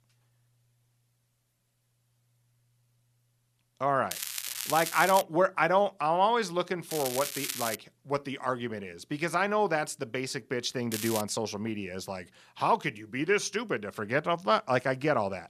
All right. Like, I don't, we're, I don't, I'm always looking for what the, like, what the argument is because I know that's the basic bitch thing to do on social media is like, how could you be this stupid to forget off that? Like, I get all that.